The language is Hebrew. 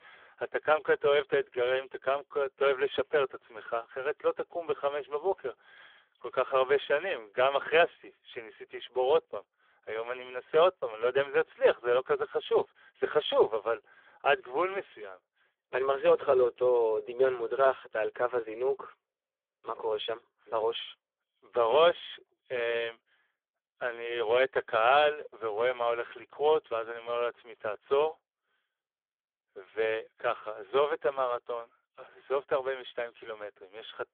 אתה קם כי אתה אוהב את האתגרים, אתה, קם, אתה אוהב לשפר את עצמך, אחרת לא תקום בחמש בבוקר. כל כך הרבה שנים, גם אחרי השיא, שניסיתי לשבור עוד פעם. היום אני מנסה עוד פעם, אני לא יודע אם זה יצליח, זה לא כזה חשוב. זה חשוב, אבל עד גבול מסוים. אני מחזיר אותך לאותו לא דמיון מודרך, אתה על קו הזינוק, מה קורה שם, בראש? בראש, אני רואה את הקהל ורואה מה הולך לקרות, ואז אני אומר לעצמי, תעצור. וככה, עזוב את המרתון, עזוב את 42 קילומטרים, יש לך